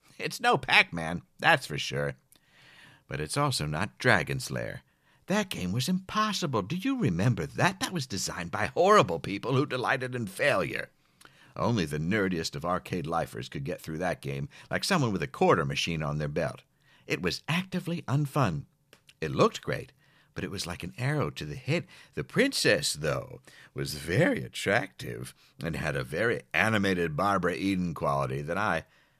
It's no Pac Man, that's for sure. But it's also not Dragon Slayer. That game was impossible. Do you remember that? That was designed by horrible people who delighted in failure. Only the nerdiest of arcade lifers could get through that game like someone with a quarter machine on their belt. It was actively unfun. It looked great, but it was like an arrow to the head. The princess, though, was very attractive and had a very animated Barbara Eden quality that I